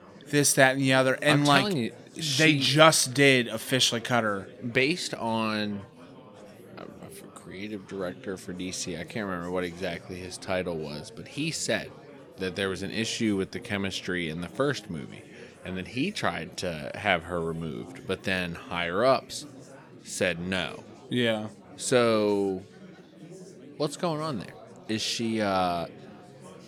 this that and the other and I'm like telling you, they she, just did officially cut her based on I'm a creative director for DC. I can't remember what exactly his title was, but he said that there was an issue with the chemistry in the first movie and that he tried to have her removed, but then higher-ups said no. Yeah. So what's going on there? Is she uh